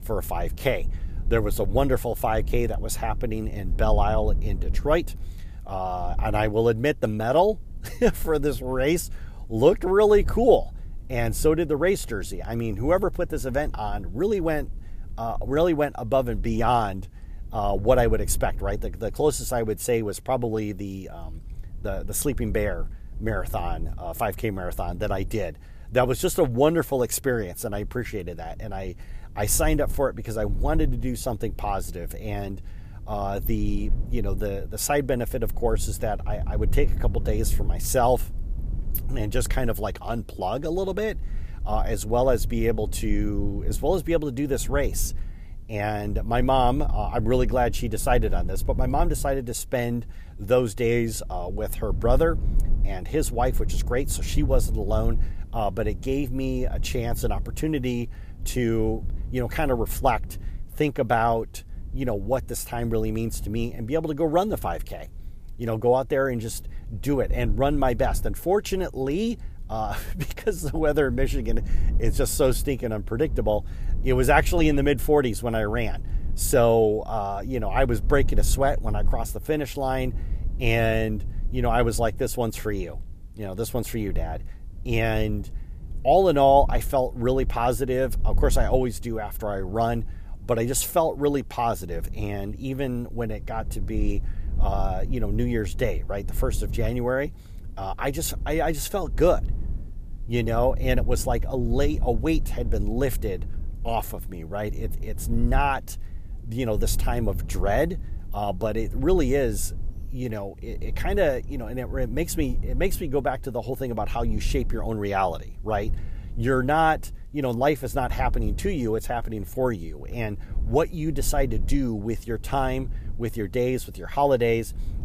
for a 5k there was a wonderful 5k that was happening in belle isle in detroit uh, and i will admit the medal for this race looked really cool and so did the race jersey. I mean, whoever put this event on really went, uh, really went above and beyond uh, what I would expect, right? The, the closest I would say was probably the, um, the, the Sleeping Bear marathon, uh, 5K marathon that I did. That was just a wonderful experience, and I appreciated that. And I, I signed up for it because I wanted to do something positive. And uh, the, you know, the, the side benefit, of course, is that I, I would take a couple days for myself. And just kind of like unplug a little bit, uh, as well as be able to, as well as be able to do this race. And my mom, uh, I'm really glad she decided on this, but my mom decided to spend those days uh, with her brother and his wife, which is great. So she wasn't alone, uh, but it gave me a chance, an opportunity to, you know, kind of reflect, think about, you know, what this time really means to me, and be able to go run the 5K you know go out there and just do it and run my best unfortunately uh, because the weather in michigan is just so stinking unpredictable it was actually in the mid 40s when i ran so uh, you know i was breaking a sweat when i crossed the finish line and you know i was like this one's for you you know this one's for you dad and all in all i felt really positive of course i always do after i run but i just felt really positive and even when it got to be uh, you know, New Year's Day, right? The first of January. Uh, I just, I, I just felt good, you know, and it was like a, late, a weight had been lifted off of me, right? It, it's not, you know, this time of dread, uh, but it really is, you know. It, it kind of, you know, and it, it makes me, it makes me go back to the whole thing about how you shape your own reality, right? you're not you know life is not happening to you it's happening for you and what you decide to do with your time with your days with your holidays